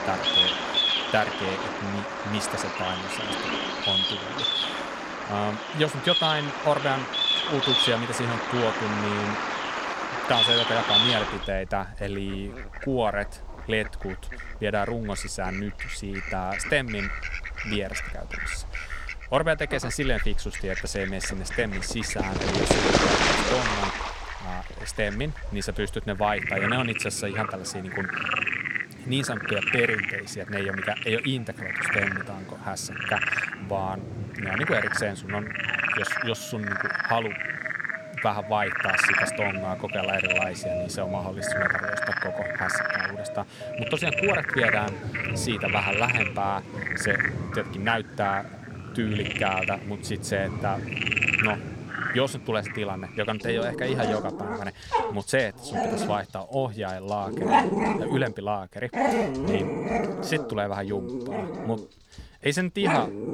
tärkeä, että mi, mistä se painonsäästö on tullut. Ähm, jos nyt jotain Orbean uutuksia mitä siihen on tuotu, niin tämä on se, joka jakaa mielipiteitä, eli kuoret letkut viedään rungon sisään nyt siitä stemmin vierestä käytännössä. Orbea tekee sen silleen fiksusti, että se ei mene sinne stemmin sisään, eli jos sä haluat vaihtaa stongan ää, stemmin, niin sä pystyt ne vaihtamaan, ja ne on itse asiassa ihan tällaisia niin, kuin niin, sanottuja perinteisiä, että ne ei ole, mikä, ei ole integroitu stemmitanko hässäkkä, vaan ne on niin kuin erikseen, sun on, jos, jos, sun niin kuin halu vähän vaihtaa sitä stongaa, kokeilla erilaisia, niin se on mahdollista, sun ei tarvitse ostaa koko hässäkkää uudestaan. Mutta tosiaan kuoret viedään siitä vähän lähempää, se tietenkin näyttää tyylikkäältä, mutta sitten se, että no, jos nyt tulee se tilanne, joka nyt ei ole ehkä ihan jokapäiväinen, mutta se, että sun pitäisi vaihtaa ohjaajan laakerin, ylempi laakeri, niin sitten tulee vähän jumppaa, mutta ei sen tiha